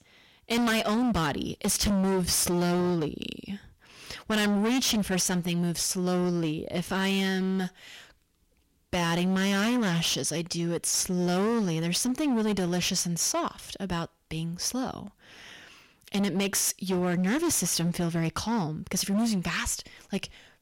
in my own body is to move slowly. When I'm reaching for something, move slowly. If I am batting my eyelashes, I do it slowly. There's something really delicious and soft about being slow. And it makes your nervous system feel very calm because if you're moving fast, like